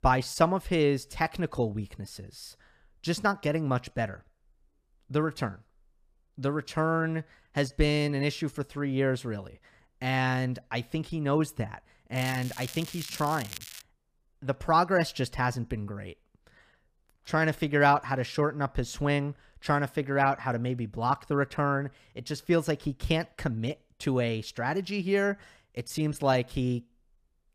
by some of his technical weaknesses, just not getting much better. The return. The return has been an issue for three years, really. And I think he knows that. And I think he's trying. The progress just hasn't been great. Trying to figure out how to shorten up his swing, trying to figure out how to maybe block the return. It just feels like he can't commit to a strategy here. It seems like he